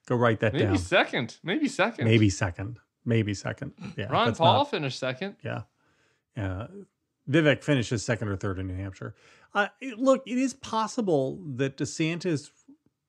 Go write that Maybe down. Maybe second. Maybe second. Maybe second. Maybe second. Yeah, Ron Paul not, finished second. Yeah. Uh, Vivek finishes second or third in New Hampshire. Uh, it, look, it is possible that DeSantis